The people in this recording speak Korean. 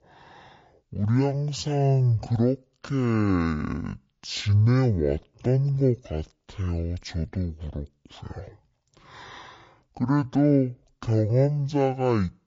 우리 항상 그렇게 지내왔던 것 같아요. 저도 그렇고요. 그래도 경험자가